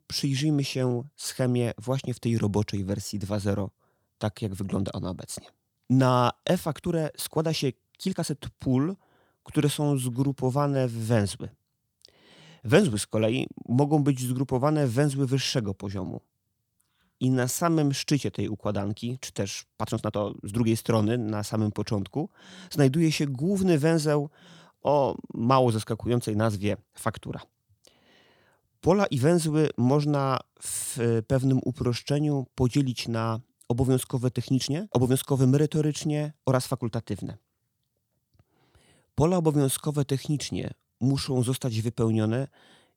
przyjrzyjmy się schemie właśnie w tej roboczej wersji 2.0, tak jak wygląda ona obecnie. Na e-fakturę składa się kilkaset pól, które są zgrupowane w węzły. Węzły z kolei mogą być zgrupowane w węzły wyższego poziomu. I na samym szczycie tej układanki, czy też patrząc na to z drugiej strony, na samym początku, znajduje się główny węzeł o mało zaskakującej nazwie: faktura. Pola i węzły można w pewnym uproszczeniu podzielić na obowiązkowe technicznie, obowiązkowe merytorycznie oraz fakultatywne. Pola obowiązkowe technicznie muszą zostać wypełnione,